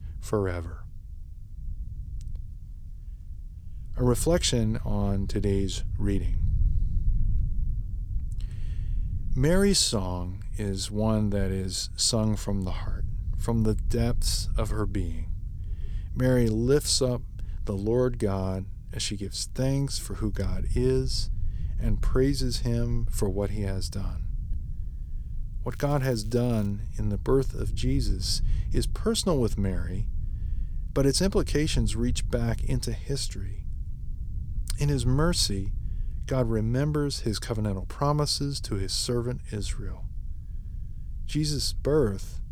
forever. A reflection on today's reading Mary's song is one that is sung from the heart, from the depths of her being. Mary lifts up the Lord God as she gives thanks for who God is and praises him for what he has done. What God has done in the birth of Jesus is personal with Mary, but its implications reach back into history. In His mercy, God remembers His covenantal promises to His servant Israel. Jesus' birth